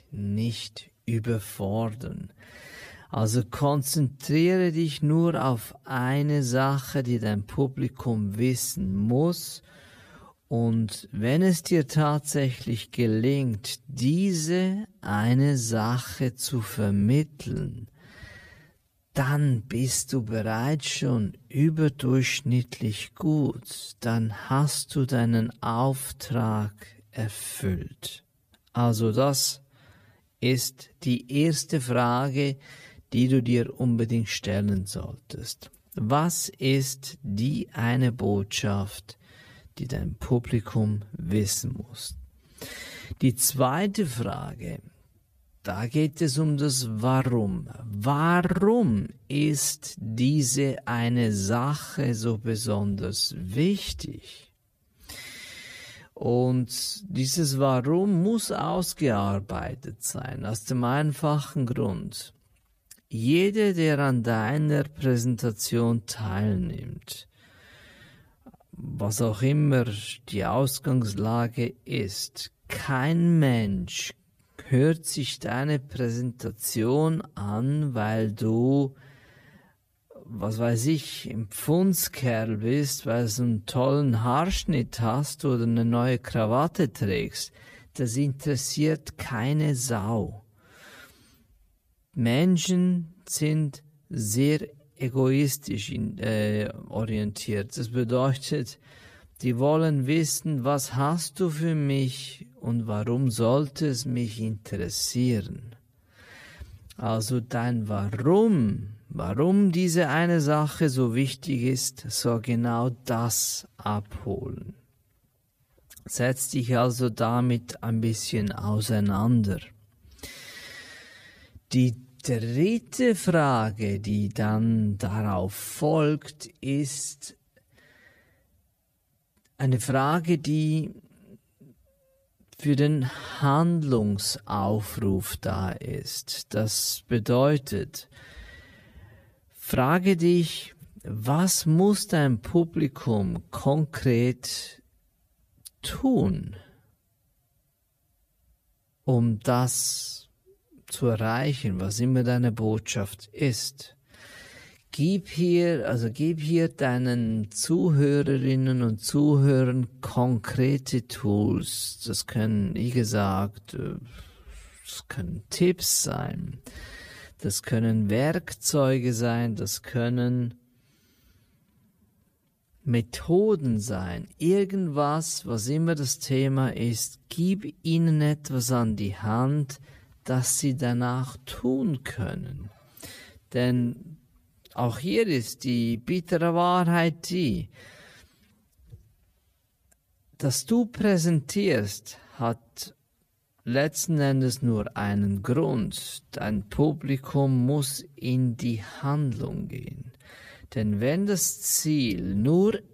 nicht überfordern. Also konzentriere dich nur auf eine Sache, die dein Publikum wissen muss und wenn es dir tatsächlich gelingt, diese eine Sache zu vermitteln, dann bist du bereits schon überdurchschnittlich gut. Dann hast du deinen Auftrag erfüllt. Also das ist die erste Frage, die du dir unbedingt stellen solltest. Was ist die eine Botschaft, die dein Publikum wissen muss? Die zweite Frage, da geht es um das Warum. Warum ist diese eine Sache so besonders wichtig? Und dieses Warum muss ausgearbeitet sein, aus dem einfachen Grund. Jeder, der an deiner Präsentation teilnimmt, was auch immer die Ausgangslage ist, kein Mensch, Hört sich deine Präsentation an, weil du, was weiß ich, ein Pfundskerl bist, weil du einen tollen Haarschnitt hast oder eine neue Krawatte trägst. Das interessiert keine Sau. Menschen sind sehr egoistisch in, äh, orientiert. Das bedeutet, die wollen wissen, was hast du für mich und warum sollte es mich interessieren. Also dein Warum, warum diese eine Sache so wichtig ist, soll genau das abholen. Setz dich also damit ein bisschen auseinander. Die dritte Frage, die dann darauf folgt, ist eine Frage, die für den Handlungsaufruf da ist. Das bedeutet, frage dich, was muss dein Publikum konkret tun, um das zu erreichen, was immer deine Botschaft ist. Gib hier, also gib hier deinen Zuhörerinnen und Zuhörern konkrete Tools. Das können, wie gesagt, das können Tipps sein, das können Werkzeuge sein, das können Methoden sein, irgendwas, was immer das Thema ist, gib ihnen etwas an die Hand, dass sie danach tun können. Denn auch hier ist die bittere Wahrheit die, dass du präsentierst, hat. Letzten Endes nur einen Grund. Dein Publikum muss in die Handlung gehen. Denn wenn das Ziel nur